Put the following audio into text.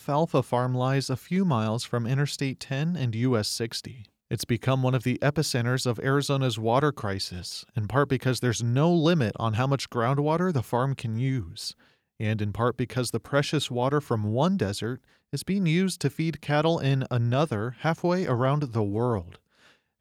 farm lies a few miles from interstate 10 and u.s. 60. it's become one of the epicenters of arizona's water crisis, in part because there's no limit on how much groundwater the farm can use, and in part because the precious water from one desert is being used to feed cattle in another halfway around the world.